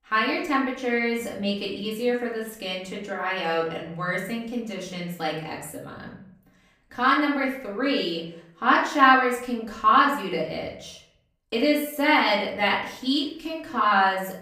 Higher temperatures make it easier for the skin to dry out and worsen conditions like eczema. Con number three hot showers can cause you to itch. It is said that heat can cause